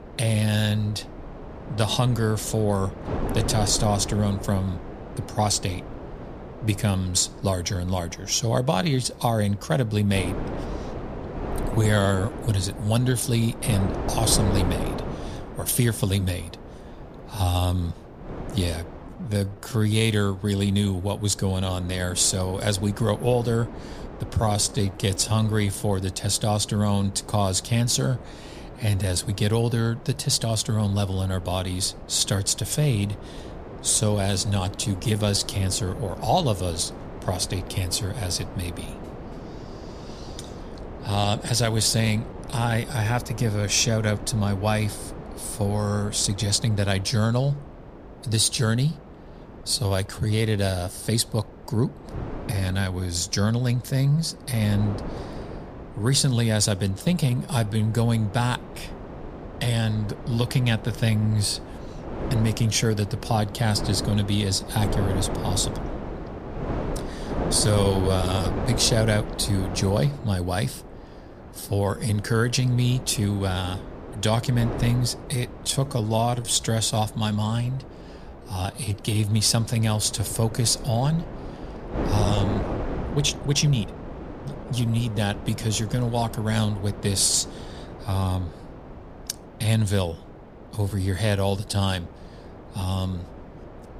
and the hunger for... The testosterone from the prostate becomes larger and larger. so our bodies are incredibly made. we are, what is it? wonderfully and awesomely made. or fearfully made. Um, yeah, the creator really knew what was going on there. so as we grow older, the prostate gets hungry for the testosterone to cause cancer. and as we get older, the testosterone level in our bodies starts to fade so as not to give us cancer or all of us prostate cancer as it may be. Uh, as I was saying, I, I have to give a shout out to my wife for suggesting that I journal this journey. So I created a Facebook group and I was journaling things. And recently, as I've been thinking, I've been going back and looking at the things and making sure that the podcast is going to be as accurate as possible. So a uh, big shout out to Joy, my wife, for encouraging me to uh, document things. It took a lot of stress off my mind. Uh, it gave me something else to focus on, um, which, which you need. You need that because you're going to walk around with this um, anvil over your head all the time um